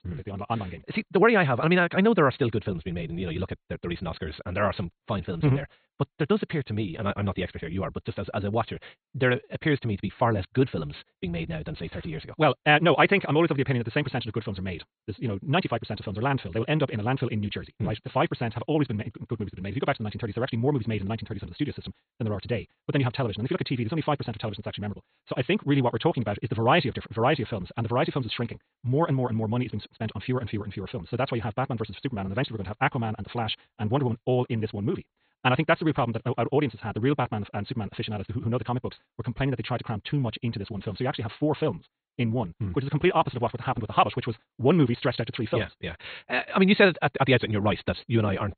mm. the, the onla- online gaming see the worry i have and i mean I, I know there are still good films being made and you know you look at the, the recent oscars and there are some fine films mm-hmm. in there but there does appear to me and I, i'm not the expert here you are but just as, as a watcher there appears to me to be far less good films being made now than say thirty years ago. Well, uh, no, I think I'm always of the opinion that the same percentage of good films are made. There's you know ninety five percent of films are landfill. They will end up in a landfill in New Jersey, mm. right? The five percent have always been made, good movies that have been made. If you go back to the 1930s, there are actually more movies made in the 1930s under the studio system than there are today. But then you have television, and if you look at TV, there's only five percent of television that's actually memorable. So I think really what we're talking about is the variety of different variety of films, and the variety of films is shrinking. More and more and more money is being spent on fewer and fewer and fewer films. So that's why you have Batman versus Superman, and eventually we're going to have Aquaman and The Flash and Wonder Woman all in this one movie. And I think that's the real problem that our audiences had. The real Batman and Superman aficionados who know the comic books were complaining that they tried to cram too much into this one film. So you actually have four films in one, mm. which is a complete opposite of what happened with The Hobbit, which was. One movie stretched out to three films. Yeah, yeah. Uh, I mean, you said it at, at the edge, and you're right that you and I aren't